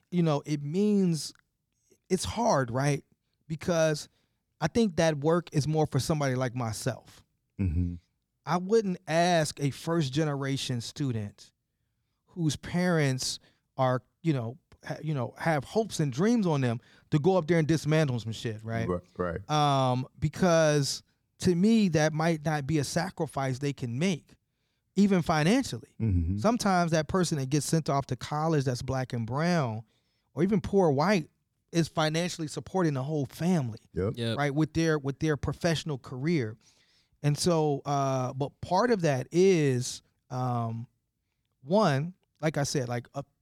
you know, it means it's hard, right? Because. I think that work is more for somebody like myself. Mm-hmm. I wouldn't ask a first-generation student, whose parents are, you know, ha, you know, have hopes and dreams on them, to go up there and dismantle some shit, right? Right. right. Um, because to me, that might not be a sacrifice they can make, even financially. Mm-hmm. Sometimes that person that gets sent off to college that's black and brown, or even poor white. Is financially supporting the whole family, yep. Yep. right? With their with their professional career, and so. Uh, but part of that is um, one, like I said, like uh,